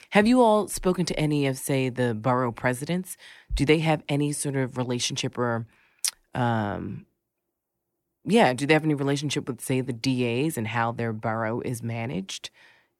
Have you all spoken to any of, say, the borough presidents? Do they have any sort of relationship or um Yeah, do they have any relationship with, say, the DAs and how their borough is managed